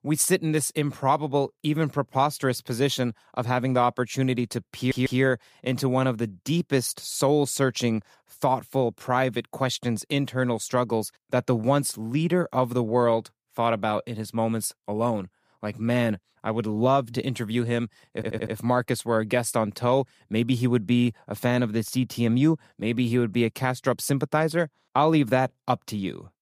We sit in this improbable, even preposterous position of having the opportunity to peer into one of the deepest, soul searching, thoughtful, private questions, internal struggles that the once leader of the world thought about in his moments alone. Like, man, I would love to interview him if Marcus were a guest on tow. Maybe he would be a fan of the CTMU. Maybe he would be a castrop sympathizer. I'll leave that up to you.